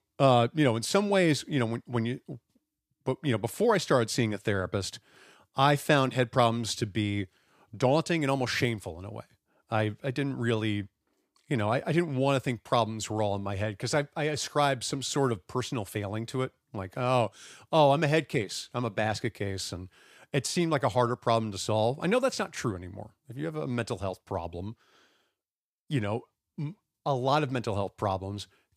you know, in some ways, you know, when when you, but you know, before I started seeing a therapist, I found head problems to be daunting and almost shameful in a way. I I didn't really you know I, I didn't want to think problems were all in my head because I, I ascribed some sort of personal failing to it like oh oh, i'm a head case i'm a basket case and it seemed like a harder problem to solve i know that's not true anymore if you have a mental health problem you know a lot of mental health problems